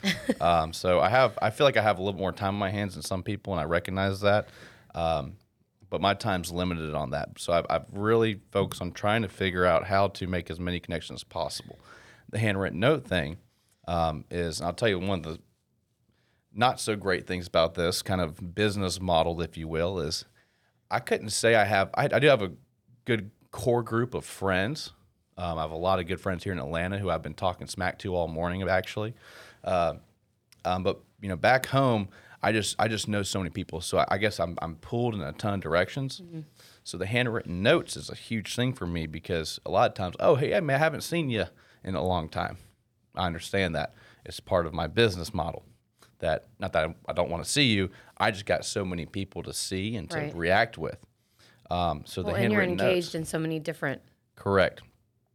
Um, so I have, I feel like I have a little more time on my hands than some people, and I recognize that. Um, but my time's limited on that, so I've, I've really focused on trying to figure out how to make as many connections as possible. The handwritten note thing. Um, is and i 'll tell you one of the not so great things about this kind of business model, if you will, is i couldn 't say I have I, I do have a good core group of friends. Um, I have a lot of good friends here in Atlanta who I 've been talking Smack to all morning actually. Uh, um, but you know back home, I just I just know so many people, so I, I guess i 'm pulled in a ton of directions. Mm-hmm. So the handwritten notes is a huge thing for me because a lot of times, oh hey I mean, i haven 't seen you in a long time. I understand that it's part of my business model. That, not that I don't want to see you, I just got so many people to see and to right. react with. Um, so well, the And handwritten you're engaged notes. in so many different Correct.